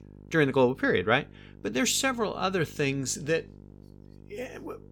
during the global period, right? But there's several other things that... Yeah, w-